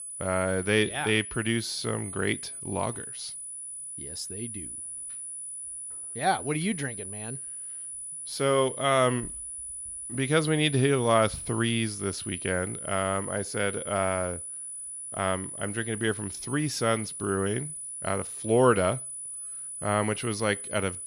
Uh, they yeah. they produce some great lagers. Yes, they do. Yeah, what are you drinking, man? So um because we need to hit a lot of threes this weekend, um I said uh um I'm drinking a beer from Three Sons Brewing out of Florida, um, which was like out of